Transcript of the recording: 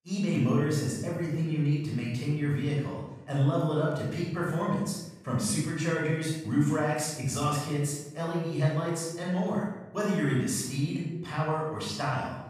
eBay Motors has everything you need to maintain your vehicle and level it up to peak performance from superchargers, roof racks, exhaust kits, LED headlights, and more. Whether you're into speed, power, or style,